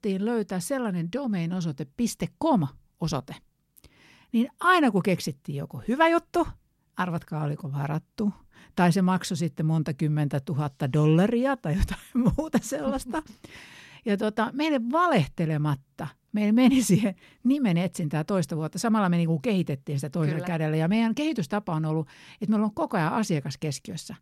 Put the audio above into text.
löytää sellainen domain-osoite.com-osoite. Niin aina kun keksittiin joku hyvä juttu, arvatkaa oliko varattu, tai se maksoi sitten monta kymmentä tuhatta dollaria tai jotain muuta sellaista, ja tuota, meille valehtelematta, Meillä meni siihen nimen etsintää toista vuotta. Samalla me niin kehitettiin sitä toisella Kyllä. kädellä. Ja meidän kehitystapa on ollut, että me ollaan koko ajan asiakaskeskiössä.